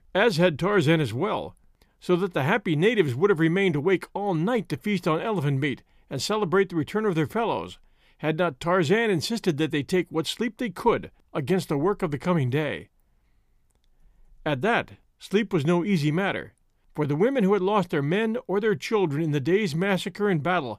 as had Tarzan as well, so that the happy natives would have remained awake all night to feast on elephant meat and celebrate the return of their fellows had not Tarzan insisted that they take what sleep they could against the work of the coming day. At that, sleep was no easy matter, for the women who had lost their men or their children in the day's massacre and battle